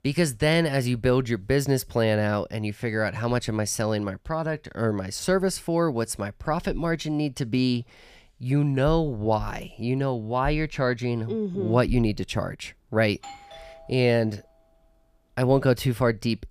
because then as you build your business plan out and you figure out how much am i selling my product or my service for what's my profit margin need to be you know why you know why you're charging mm-hmm. what you need to charge right and i won't go too far deep